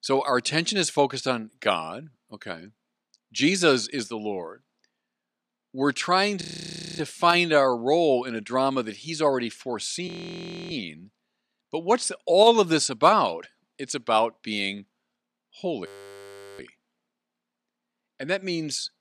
So, our attention is focused on God, okay? Jesus is the Lord. We're trying to find our role in a drama that He's already foreseen. But what's the, all of this about? It's about being holy. And that means